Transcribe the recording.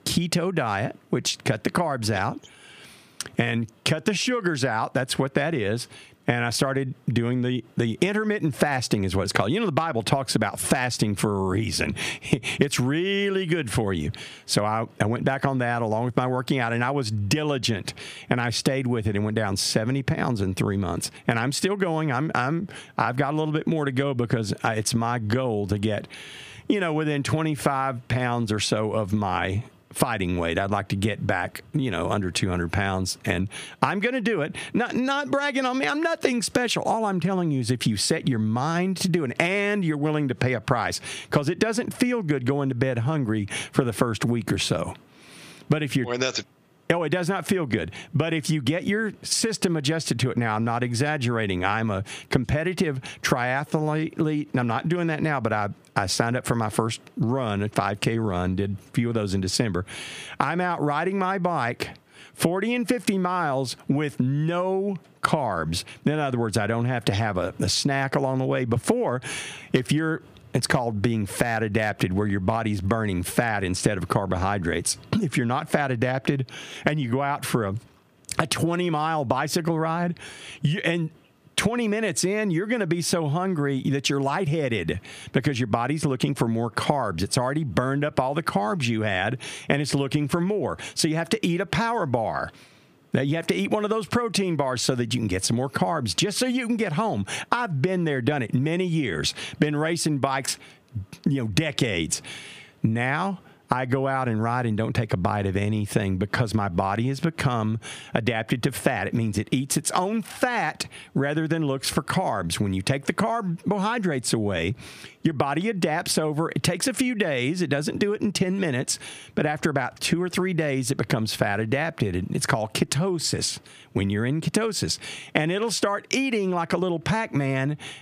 keto diet, which cut the carbs out and cut the sugars out. That's what that is. And I started doing the the intermittent fasting, is what it's called. You know, the Bible talks about fasting for a reason. It's really good for you. So I, I went back on that along with my working out, and I was diligent and I stayed with it, and went down seventy pounds in three months. And I'm still going. I'm I'm I've got a little bit more to go because it's my goal to get you know within 25 pounds or so of my fighting weight i'd like to get back you know under 200 pounds and i'm going to do it not not bragging on me i'm nothing special all i'm telling you is if you set your mind to do it and you're willing to pay a price cuz it doesn't feel good going to bed hungry for the first week or so but if you are a- Oh it does not feel good but if you get your system adjusted to it now i'm not exaggerating i'm a competitive triathlete i'm not doing that now but i I signed up for my first run, a 5K run, did a few of those in December. I'm out riding my bike 40 and 50 miles with no carbs. In other words, I don't have to have a, a snack along the way before. If you're it's called being fat adapted where your body's burning fat instead of carbohydrates, if you're not fat adapted and you go out for a 20-mile bicycle ride, you and 20 minutes in, you're gonna be so hungry that you're lightheaded. Because your body's looking for more carbs. It's already burned up all the carbs you had and it's looking for more. So you have to eat a power bar. Now you have to eat one of those protein bars so that you can get some more carbs just so you can get home. I've been there, done it many years, been racing bikes, you know, decades. Now I go out and ride and don't take a bite of anything because my body has become adapted to fat. It means it eats its own fat rather than looks for carbs. When you take the carbohydrates away, your body adapts over. It takes a few days. It doesn't do it in ten minutes. But after about two or three days, it becomes fat adapted. It's called ketosis when you're in ketosis, and it'll start eating like a little Pac-Man